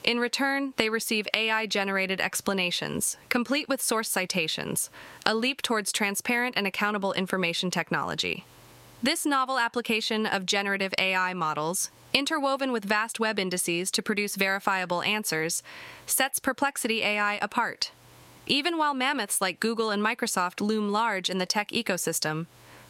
In return, they receive AI generated explanations, complete with source citations, a leap towards transparent and accountable information technology. This novel application of generative AI models, interwoven with vast web indices to produce verifiable answers, sets Perplexity AI apart. Even while mammoths like Google and Microsoft loom large in the tech ecosystem,